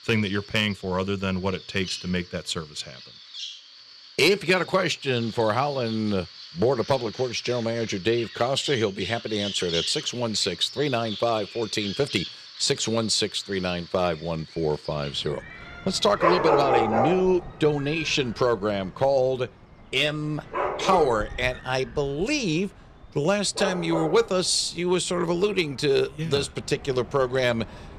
thing that you're paying for other than what it takes to make that service happen. If you got a question for Holland Board of Public Works General Manager Dave Costa, he'll be happy to answer it at 616-395-1450, 616-395-1450. Let's talk a little bit about a new donation program called M Power. And I believe the last time you were with us, you were sort of alluding to this particular program